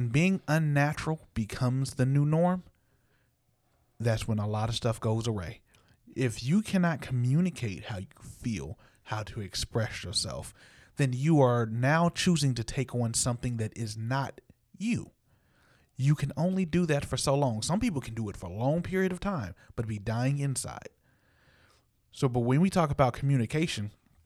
being unnatural becomes the new norm, that's when a lot of stuff goes away. If you cannot communicate how you feel, how to express yourself, then you are now choosing to take on something that is not you. You can only do that for so long. Some people can do it for a long period of time, but be dying inside. So, but when we talk about communication,